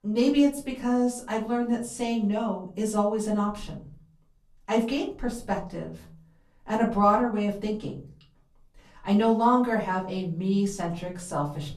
maybe it's because I've learned that saying no is always an option. I've gained perspective. And a broader way of thinking. I no longer have a me centric, selfish